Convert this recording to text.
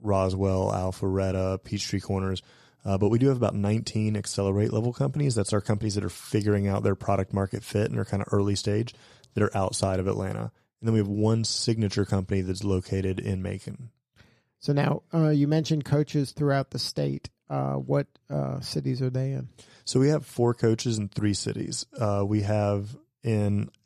Roswell, Alpharetta, Peachtree Corners. Uh, but we do have about 19 Accelerate-level companies. That's our companies that are figuring out their product market fit and are kind of early stage that are outside of Atlanta. And then we have one signature company that's located in Macon. So now uh, you mentioned coaches throughout the state. Uh, what uh, cities are they in? So we have four coaches in three cities. Uh, we have in